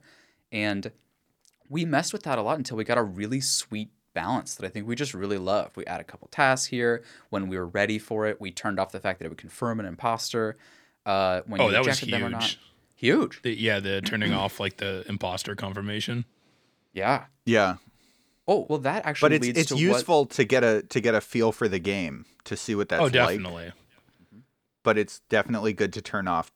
and we messed with that a lot until we got a really sweet balance that I think we just really love. We add a couple tasks here when we were ready for it. We turned off the fact that it would confirm an imposter uh, when oh, you ejected them or not. Huge. The, yeah, the turning off like the imposter confirmation. Yeah. Yeah. Oh well, that actually. But it's, leads it's to useful what... to get a to get a feel for the game to see what that's like. Oh, definitely. Like. Yeah. But it's definitely good to turn off